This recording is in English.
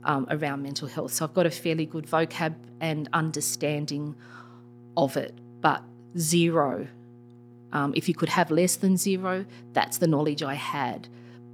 um, around mental health. So I've got a fairly good vocab and understanding of it. But zero, um, if you could have less than zero, that's the knowledge I had